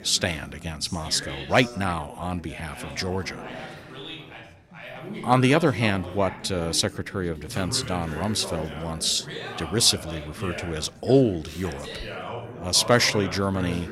stand against Moscow right now on behalf of Georgia. On the other hand, what uh, Secretary of Defense Don Rumsfeld once derisively referred to as Old Europe, especially Germany,